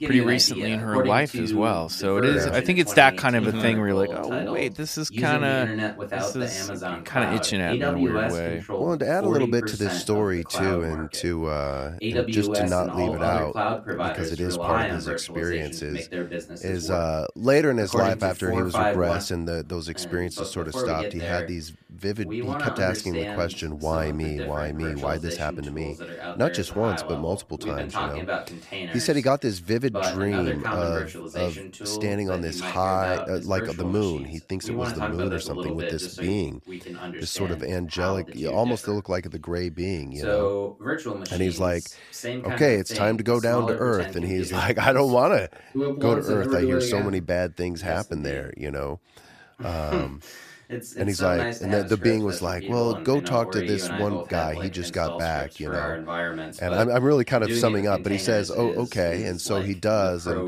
pretty recently in her life as well. So it is. Yeah. I think it's that kind of a mm-hmm. thing where you're like, oh wait, this is kind of this is kind of itching at me in a weird way. Well, and to add a little bit to this story too, and to uh and just to not leave it out because it is part of his experiences. Is uh, later in his life after he was regressed and the, those experiences sort of stopped, he had these vivid, he kept asking the question, why me? Why me? why this happen to me? Not just once, but multiple times, you know. He said he got this vivid dream of of standing on this high, uh, like the moon. He thinks it was the moon or something with this being, this sort of angelic, almost to look like the gray being, you know. And he's like, okay, it's time to go down to earth. And he's like, I don't wanna go to earth i hear so many bad things happen there you know um and he's like and the, the being was like well go talk to this one guy he just got back you know and I'm, I'm really kind of summing up but he says oh okay and so he does and